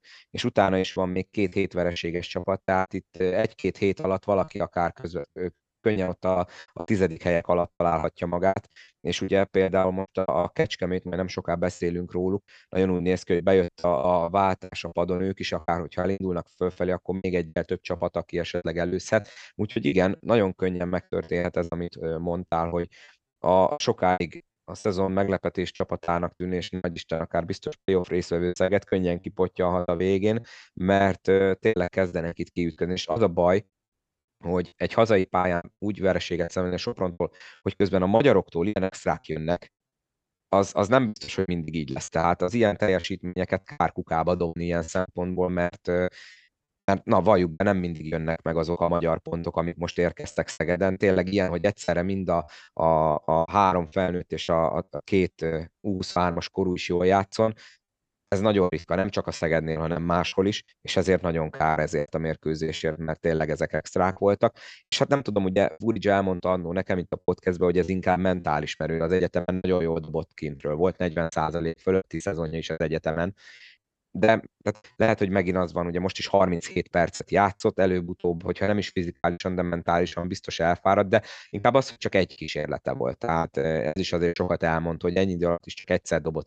és utána is van még két hétvereséges csapat, tehát itt egy-két hét alatt valaki akár közvetlenül könnyen ott a, a tizedik helyek alatt találhatja magát, és ugye például most a, a kecskemét, majd nem soká beszélünk róluk, nagyon úgy néz ki, hogy bejött a, a váltás a padon, ők is akár, hogyha elindulnak fölfelé, akkor még egy ilyen több csapat, aki esetleg előzhet, úgyhogy igen, nagyon könnyen megtörténhet ez, amit mondtál, hogy a, a sokáig a szezon meglepetés csapatának tűnés és nagy Isten akár biztos playoff részvevőszeget könnyen kipotja a hat a végén, mert ö, tényleg kezdenek itt kiütközni. És az a baj, hogy egy hazai pályán úgy vereséget szemben a Soprontól, hogy közben a magyaroktól ilyen extrák jönnek, az, az, nem biztos, hogy mindig így lesz. Tehát az ilyen teljesítményeket kár kukába dobni ilyen szempontból, mert, mert na, valljuk be, nem mindig jönnek meg azok a magyar pontok, amik most érkeztek Szegeden. Tényleg ilyen, hogy egyszerre mind a, a, a három felnőtt és a, a két 23 as korú is jól játszon, ez nagyon ritka, nem csak a Szegednél, hanem máshol is, és ezért nagyon kár ezért a mérkőzésért, mert tényleg ezek extrák voltak. És hát nem tudom, ugye Vuridzs elmondta annó nekem itt a podcastben, hogy ez inkább mentális, merő, az egyetemen nagyon jól dobott kintről. Volt 40 fölötti szezonja is az egyetemen, de tehát lehet, hogy megint az van, ugye most is 37 percet játszott előbb-utóbb, hogyha nem is fizikálisan, de mentálisan biztos elfáradt, de inkább az, hogy csak egy kísérlete volt. Tehát ez is azért sokat elmond, hogy ennyi idő alatt is csak egyszer